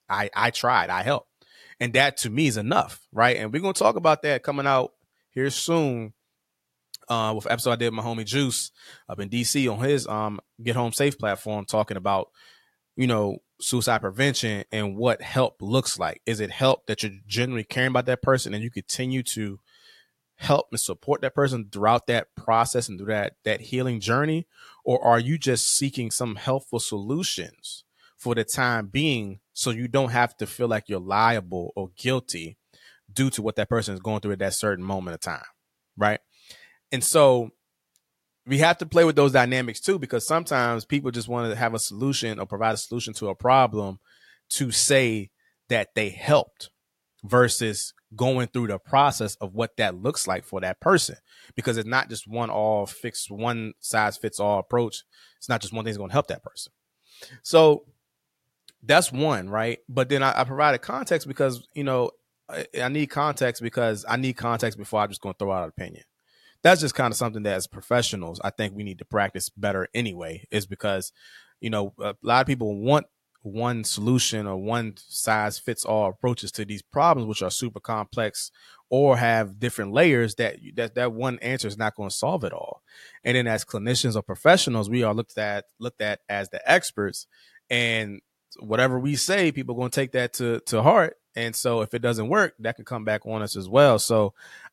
I, I tried. I helped. And that to me is enough, right? And we're gonna talk about that coming out here soon uh, with an episode I did with my homie Juice up in D.C. on his um, Get Home Safe platform, talking about you know suicide prevention and what help looks like. Is it help that you're generally caring about that person and you continue to help and support that person throughout that process and through that that healing journey, or are you just seeking some helpful solutions? for the time being so you don't have to feel like you're liable or guilty due to what that person is going through at that certain moment of time right and so we have to play with those dynamics too because sometimes people just want to have a solution or provide a solution to a problem to say that they helped versus going through the process of what that looks like for that person because it's not just one all fixed one size fits all approach it's not just one thing that's going to help that person so that's one right but then I, I provide a context because you know i, I need context because i need context before i am just gonna throw out an opinion that's just kind of something that as professionals i think we need to practice better anyway is because you know a lot of people want one solution or one size fits all approaches to these problems which are super complex or have different layers that that that one answer is not going to solve it all and then as clinicians or professionals we are looked at looked at as the experts and Whatever we say, people are going to take that to, to heart. And so, if it doesn't work, that can come back on us as well. So,